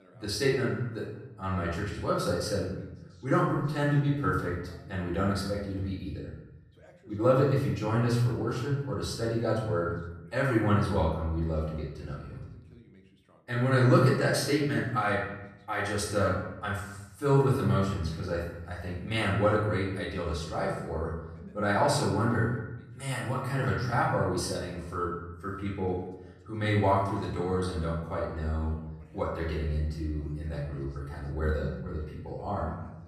the statement that on my church's website said we don't pretend to be perfect and we don't expect you to be either we'd love it if you joined us for worship or to study god's word everyone is welcome we'd love to get to know you and when i look at that statement i i just uh i'm filled with emotions because i th- i think man what a great ideal to strive for mm-hmm. but i also wonder man what kind of a trap are we setting for for people who may walk through the doors and don't quite know what they're getting into in that group or kind of where the mm-hmm. where the people are